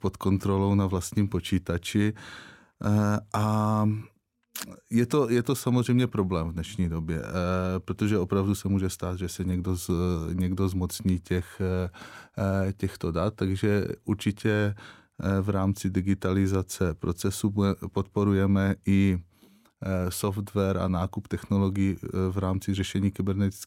pod kontrolou na vlastním počítači a je to, je to samozřejmě problém v dnešní době, protože opravdu se může stát, že se někdo, z, někdo zmocní těch těchto dat, takže určitě v rámci digitalizace procesu podporujeme i software a nákup technologií v rámci řešení